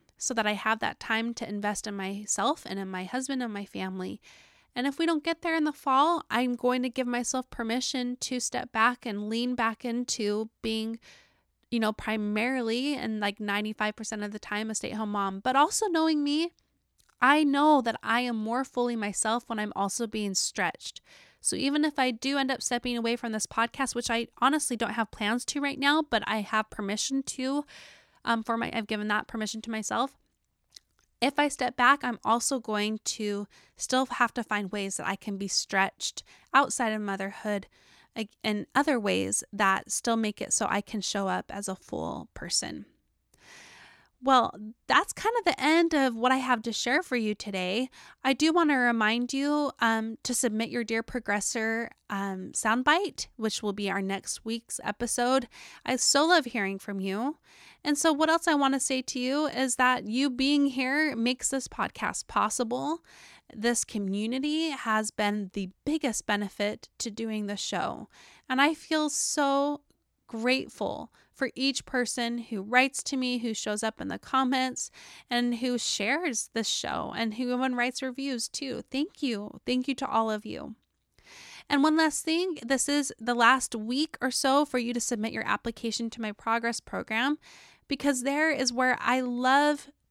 so that I have that time to invest in myself and in my husband and my family. And if we don't get there in the fall, I'm going to give myself permission to step back and lean back into being, you know, primarily and like 95% of the time a stay-at-home mom. But also, knowing me, I know that I am more fully myself when I'm also being stretched. So even if I do end up stepping away from this podcast, which I honestly don't have plans to right now, but I have permission to. Um, for my, I've given that permission to myself if i step back i'm also going to still have to find ways that i can be stretched outside of motherhood in other ways that still make it so i can show up as a full person well, that's kind of the end of what I have to share for you today. I do want to remind you um, to submit your Dear Progressor um, soundbite, which will be our next week's episode. I so love hearing from you. And so, what else I want to say to you is that you being here makes this podcast possible. This community has been the biggest benefit to doing the show. And I feel so Grateful for each person who writes to me, who shows up in the comments, and who shares this show and who even writes reviews too. Thank you. Thank you to all of you. And one last thing this is the last week or so for you to submit your application to my progress program because there is where I love